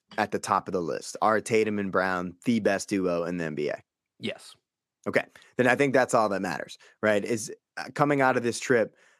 at the top of the list? Are Tatum and Brown the best duo in the NBA? Yes. Okay. Then I think that's all that matters, right? Is uh, coming out of this trip,